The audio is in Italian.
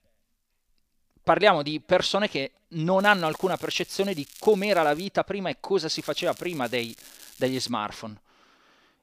parliamo di persone che non hanno alcuna percezione di com'era la vita prima e cosa si faceva prima dei, degli smartphone.